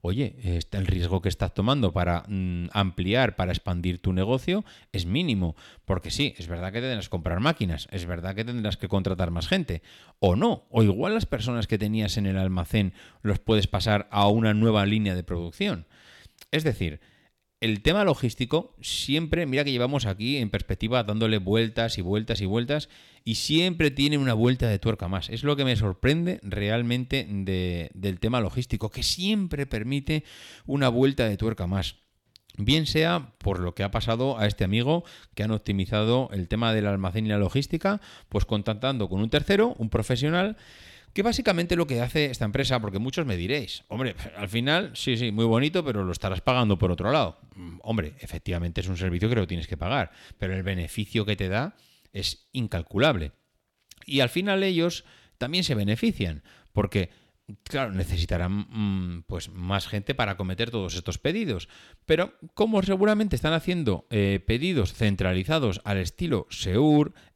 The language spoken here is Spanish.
oye, eh, el riesgo que estás tomando para mm, ampliar, para expandir tu negocio, es mínimo. Porque sí, es verdad que tendrás que comprar máquinas, es verdad que tendrás que contratar más gente. O no, o igual las personas que tenías en el almacén los puedes pasar a una nueva línea de producción. Es decir... El tema logístico siempre, mira que llevamos aquí en perspectiva dándole vueltas y vueltas y vueltas y siempre tiene una vuelta de tuerca más. Es lo que me sorprende realmente de, del tema logístico, que siempre permite una vuelta de tuerca más. Bien sea por lo que ha pasado a este amigo que han optimizado el tema del almacén y la logística, pues contactando con un tercero, un profesional qué básicamente lo que hace esta empresa porque muchos me diréis hombre al final sí sí muy bonito pero lo estarás pagando por otro lado hombre efectivamente es un servicio que lo tienes que pagar pero el beneficio que te da es incalculable y al final ellos también se benefician porque claro necesitarán pues más gente para cometer todos estos pedidos pero como seguramente están haciendo eh, pedidos centralizados al estilo Seur